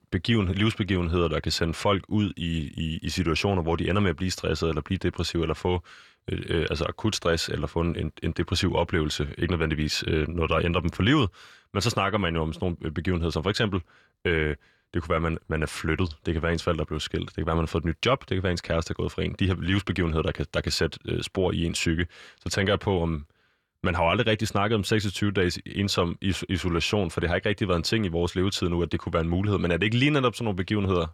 begivenh- livsbegivenheder, der kan sende folk ud i, i, i situationer, hvor de ender med at blive stresset eller blive depressiv eller få... Øh, altså akut stress eller få en, en depressiv oplevelse, ikke nødvendigvis øh, noget, der ændrer dem for livet. Men så snakker man jo om sådan nogle begivenheder, som for eksempel, øh, det kunne være, at man, man, er flyttet, det kan være ens forældre er blevet skilt, det kan være, man har fået et nyt job, det kan være, at ens kæreste er gået fra en. De her livsbegivenheder, der kan, der kan sætte spor i en psyke. Så tænker jeg på, om man har jo aldrig rigtig snakket om 26 dages ensom isolation, for det har ikke rigtig været en ting i vores levetid nu, at det kunne være en mulighed. Men er det ikke lige netop sådan nogle begivenheder,